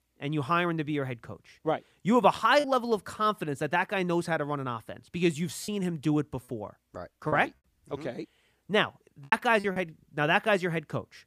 And you hire him to be your head coach. Right. You have a high level of confidence that that guy knows how to run an offense because you've seen him do it before. Right. Correct? Right. Okay. Mm-hmm. okay. Now, that guy's your head Now that guy's your head coach.